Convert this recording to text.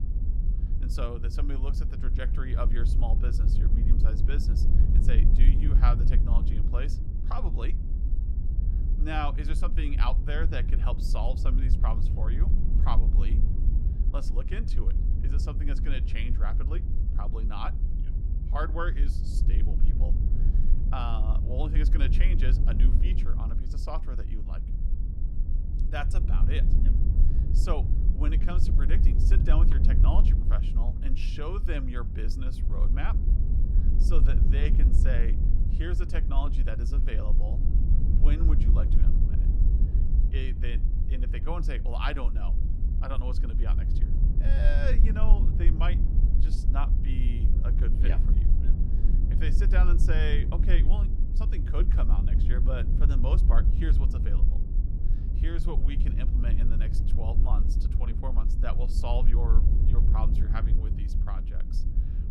And so that somebody looks at the trajectory of your small business, your medium sized business, and say, Do you have the technology in place? Probably. Now, is there something out there that could help solve some of these problems for you? Probably. Let's look into it. Is it something that's going to change rapidly? Probably not. Yeah. Hardware is stable, people. Uh, well, only thing that's going to change is a new feature on a piece of software that you like. That's about it. Yeah. So, when it comes to predicting, sit down with your technology professional and show them your business roadmap so that they can say, here's the technology that is available. When would you like to implement it? If they, and if they go and say, well, I don't know i don't know what's going to be out next year eh, you know they might just not be a good fit yep. for you yep. if they sit down and say okay well something could come out next year but for the most part here's what's available here's what we can implement in the next 12 months to 24 months that will solve your your problems you're having with these projects